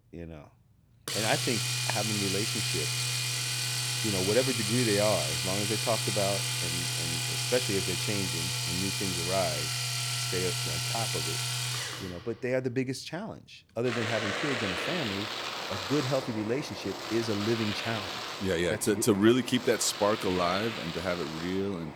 you know and i think having relationships you know whatever degree they are as long as they're talked about and and especially as they're changing and new things arise to stay on top of it you know but they are the biggest challenge other than having kids and a family a good healthy relationship is a living challenge yeah yeah to, re- to really keep that spark alive yeah. and to have it real and